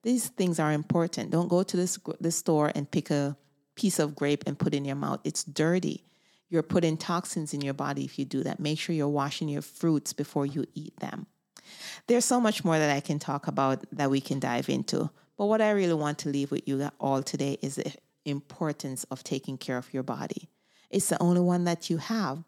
These things are important. Don't go to the this, this store and pick a piece of grape and put it in your mouth. It's dirty. You're putting toxins in your body if you do that. Make sure you're washing your fruits before you eat them. There's so much more that I can talk about that we can dive into. But what I really want to leave with you all today is the importance of taking care of your body. It's the only one that you have.